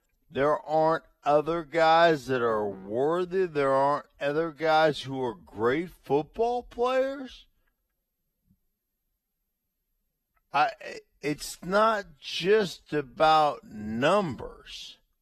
there aren't other guys that are worthy. There aren't other guys who are great football players? I it's not just about numbers.